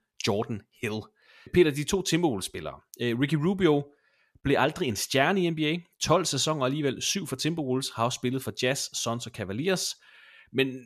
Jordan Hill. Peter, de to Timberwolves-spillere. Eh, Ricky Rubio blev aldrig en stjerne i NBA. 12 sæsoner alligevel, syv for Timberwolves, har også spillet for Jazz, Sons og Cavaliers. Men